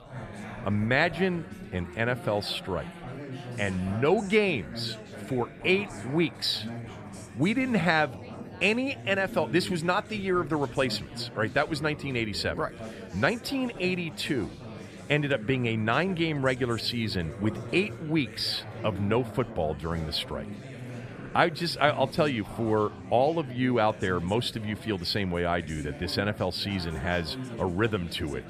Imagine an NFL strike and no games for 8 weeks. We didn't have any NFL. This was not the year of the replacements, right? That was 1987. Right. 1982 ended up being a 9-game regular season with 8 weeks of no football during the strike. I just I'll tell you for all of you out there, most of you feel the same way I do that this NFL season has a rhythm to it.